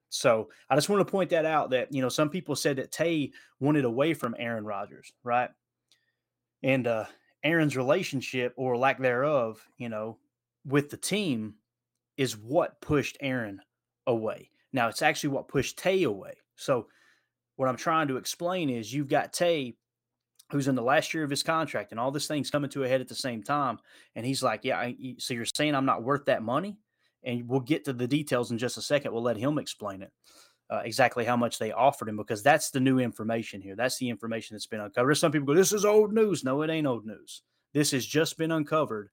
so, I just want to point that out that you know some people said that Tay wanted away from Aaron Rodgers, right? And uh, Aaron's relationship or lack thereof, you know, with the team. Is what pushed Aaron away. Now, it's actually what pushed Tay away. So, what I'm trying to explain is you've got Tay, who's in the last year of his contract, and all this thing's coming to a head at the same time. And he's like, Yeah, I, so you're saying I'm not worth that money? And we'll get to the details in just a second. We'll let him explain it uh, exactly how much they offered him, because that's the new information here. That's the information that's been uncovered. Some people go, This is old news. No, it ain't old news. This has just been uncovered